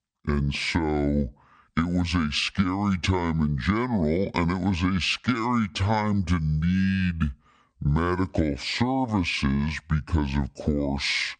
and so it was a scary time in general, and it was a scary time to need medical services because, of course,